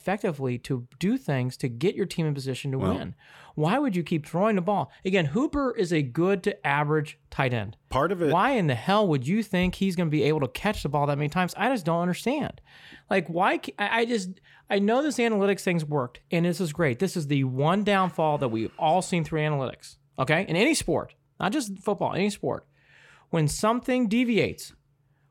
to do things to get your team in position to well, win? Why would you keep throwing the ball again? Hooper is a good to average tight end. Part of it. Why in the hell would you think he's going to be able to catch the ball that many times? I just don't understand. Like why? I just I know this analytics things worked and this is great. This is the one downfall that we've all seen through analytics. Okay, in any sport, not just football, any sport, when something deviates.